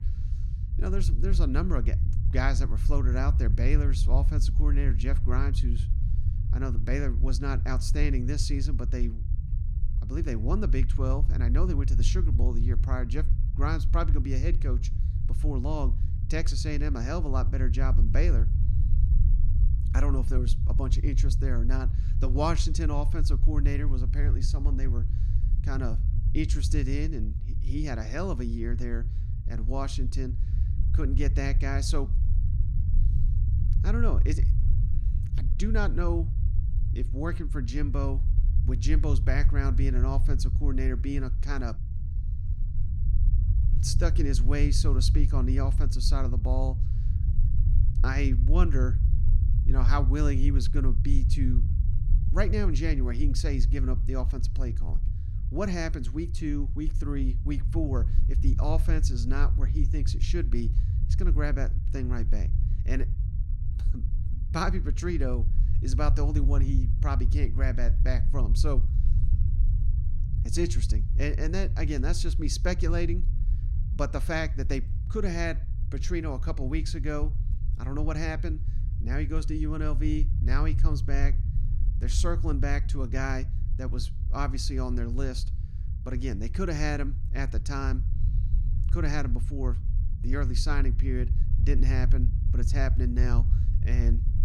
there's there's a number of guys that were floated out there. Baylor's offensive coordinator Jeff Grimes, who's I know that Baylor was not outstanding this season, but they I believe they won the Big Twelve, and I know they went to the Sugar Bowl the year prior. Jeff Grimes probably gonna be a head coach before long. Texas a and a hell of a lot better job than Baylor i don't know if there was a bunch of interest there or not the washington offensive coordinator was apparently someone they were kind of interested in and he had a hell of a year there at washington couldn't get that guy so i don't know is it i do not know if working for jimbo with jimbo's background being an offensive coordinator being a kind of stuck in his way so to speak on the offensive side of the ball i wonder You know, how willing he was going to be to. Right now in January, he can say he's given up the offensive play calling. What happens week two, week three, week four, if the offense is not where he thinks it should be, he's going to grab that thing right back. And Bobby Petrino is about the only one he probably can't grab that back from. So it's interesting. And and that, again, that's just me speculating. But the fact that they could have had Petrino a couple weeks ago, I don't know what happened. Now he goes to UNLV. Now he comes back. They're circling back to a guy that was obviously on their list. But again, they could have had him at the time, could have had him before the early signing period. Didn't happen, but it's happening now. And